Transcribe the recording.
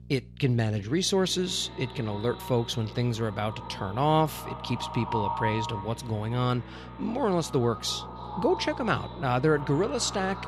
It can manage resources. It can alert folks when things are about to turn off. It keeps people appraised of what's going on. More or less the works. Go check them out. Uh, they're at